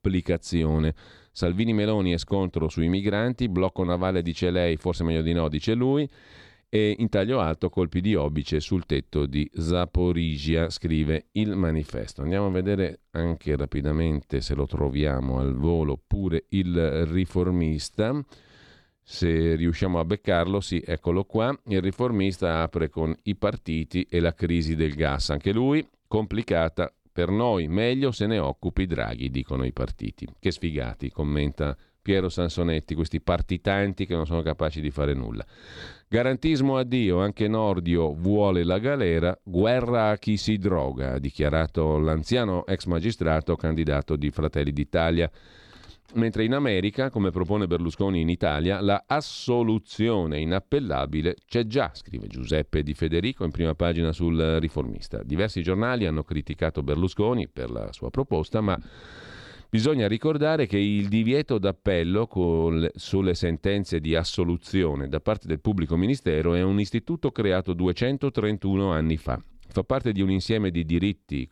Salvini Meloni è scontro sui migranti, blocco navale dice lei, forse meglio di no dice lui, e in taglio alto colpi di obice sul tetto di Zaporigia, scrive il manifesto. Andiamo a vedere anche rapidamente se lo troviamo al volo pure il riformista. Se riusciamo a beccarlo, sì, eccolo qua. Il riformista apre con i partiti e la crisi del gas. Anche lui complicata. Per noi meglio se ne occupi i draghi, dicono i partiti. Che sfigati, commenta Piero Sansonetti, questi partitanti che non sono capaci di fare nulla. Garantismo addio, anche Nordio vuole la galera. Guerra a chi si droga, ha dichiarato l'anziano ex magistrato candidato di Fratelli d'Italia. Mentre in America, come propone Berlusconi in Italia, la assoluzione inappellabile c'è già, scrive Giuseppe Di Federico in prima pagina sul riformista. Diversi giornali hanno criticato Berlusconi per la sua proposta, ma bisogna ricordare che il divieto d'appello col, sulle sentenze di assoluzione da parte del pubblico ministero è un istituto creato 231 anni fa. Fa parte di un insieme di diritti